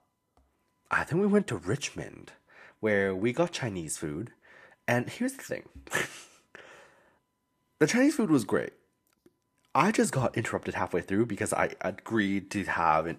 i think we went to richmond where we got chinese food and here's the thing the chinese food was great i just got interrupted halfway through because i agreed to have an